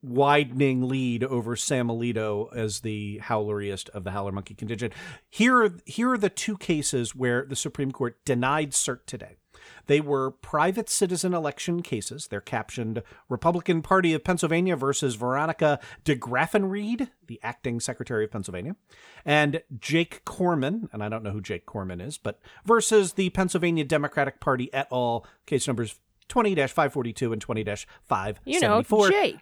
widening lead over Sam Alito as the howleriest of the howler monkey contingent. Here are, here are the two cases where the Supreme Court denied cert today. They were private citizen election cases. They're captioned Republican Party of Pennsylvania versus Veronica de Graffenried, the acting secretary of Pennsylvania, and Jake Corman. And I don't know who Jake Corman is, but versus the Pennsylvania Democratic Party at all. Case numbers. 20-542 and 20-574. You know